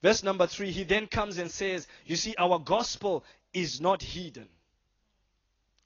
verse number 3 he then comes and says you see our gospel is not hidden